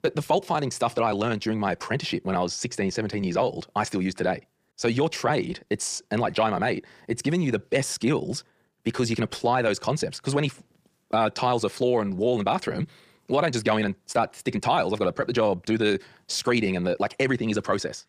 But the fault finding stuff that I learned during my apprenticeship when I was 16, 17 years old, I still use today. So, your trade, it's, and like Jai, my mate, it's giving you the best skills because you can apply those concepts. Because when he uh, tiles a floor and wall and bathroom, well, I don't just go in and Start sticking tiles. I've got to prep the job, do the screening, and the like, everything is a process.